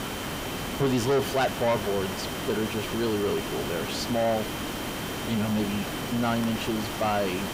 were these little flat barboards that are just really really cool. They're small, you know, maybe nine inches by